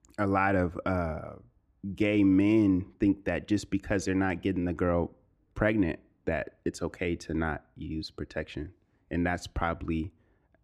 a lot of uh, gay men think that just because they're not getting the girl pregnant, that it's okay to not use protection. And that's probably,